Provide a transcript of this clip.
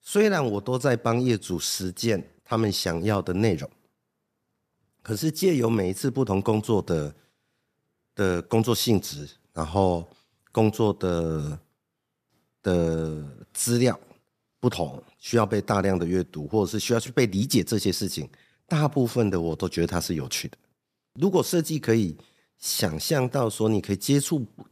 虽然我都在帮业主实践他们想要的内容，可是借由每一次不同工作的。的工作性质，然后工作的的资料不同，需要被大量的阅读，或者是需要去被理解这些事情，大部分的我都觉得它是有趣的。如果设计可以想象到说，你可以接触